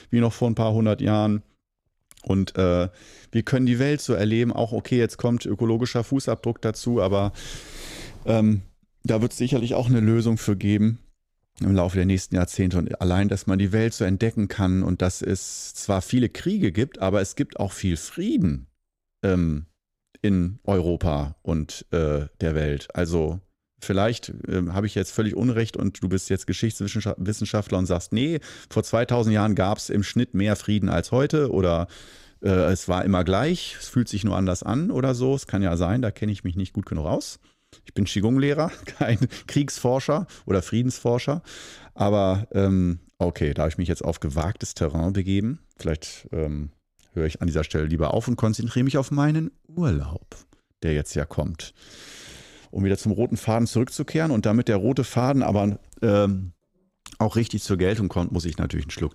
wie noch vor ein paar hundert Jahren. Und äh, wir können die Welt so erleben. Auch okay, jetzt kommt ökologischer Fußabdruck dazu, aber ähm, da wird es sicherlich auch eine Lösung für geben im Laufe der nächsten Jahrzehnte. Und allein, dass man die Welt so entdecken kann und dass es zwar viele Kriege gibt, aber es gibt auch viel Frieden ähm, in Europa und äh, der Welt. Also. Vielleicht äh, habe ich jetzt völlig Unrecht und du bist jetzt Geschichtswissenschaftler und sagst: Nee, vor 2000 Jahren gab es im Schnitt mehr Frieden als heute oder äh, es war immer gleich, es fühlt sich nur anders an oder so. Es kann ja sein, da kenne ich mich nicht gut genug aus. Ich bin Qigong-Lehrer, kein Kriegsforscher oder Friedensforscher. Aber ähm, okay, da ich mich jetzt auf gewagtes Terrain begeben. Vielleicht ähm, höre ich an dieser Stelle lieber auf und konzentriere mich auf meinen Urlaub, der jetzt ja kommt. Um wieder zum roten Faden zurückzukehren. Und damit der rote Faden aber ähm, auch richtig zur Geltung kommt, muss ich natürlich einen Schluck